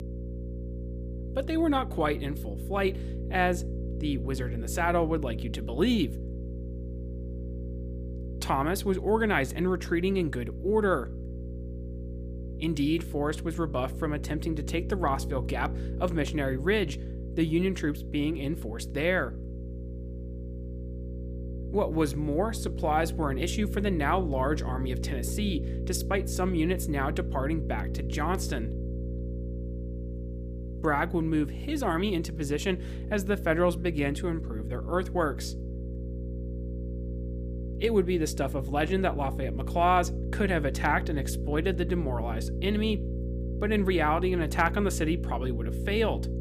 But they were not quite in full flight, as the wizard in the saddle would like you to believe thomas was organized and retreating in good order. indeed, forrest was rebuffed from attempting to take the rossville gap of missionary ridge, the union troops being in force there. what was more, supplies were an issue for the now large army of tennessee, despite some units now departing back to johnston. bragg would move his army into position as the federals began to improve their earthworks. It would be the stuff of legend that Lafayette McClaws could have attacked and exploited the demoralized enemy, but in reality, an attack on the city probably would have failed.